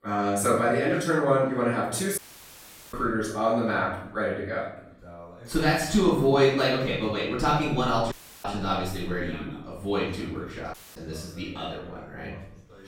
uh so by the end of turn one you want to have two sawmills recruiters on the map ready to go so that's to avoid like okay but wait we're talking one alternate options obviously where you avoid two workshops and this is the other one right